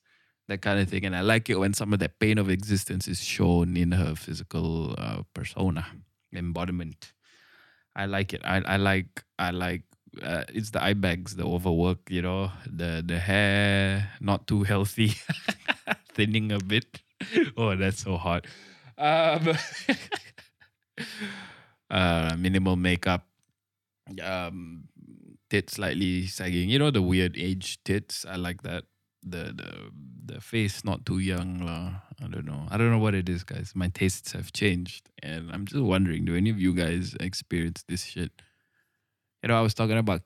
that kind of thing and i like it when some of that pain of existence is shown in her physical uh, persona embodiment i like it i, I like i like uh, it's the eye bags, the overwork, you know, the, the hair not too healthy, thinning a bit. Oh, that's so hot. Uh, uh, minimal makeup, Um, tits slightly sagging. You know, the weird age tits. I like that. The the, the face not too young. La. I don't know. I don't know what it is, guys. My tastes have changed. And I'm just wondering do any of you guys experience this shit? You know, I was talking about